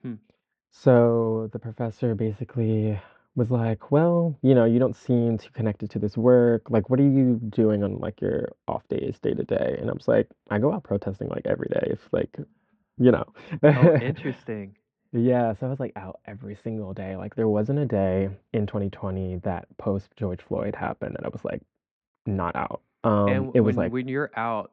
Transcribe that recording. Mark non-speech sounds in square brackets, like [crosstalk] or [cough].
So the professor basically was like, Well, you know, you don't seem too connected to this work. Like, what are you doing on like your off days, day to day? And I was like, I go out protesting like every day. It's like, you know. Oh, interesting. [laughs] yeah. So I was like out every single day. Like, there wasn't a day in 2020 that post George Floyd happened and I was like, not out. Um, and it was when, like when you're out,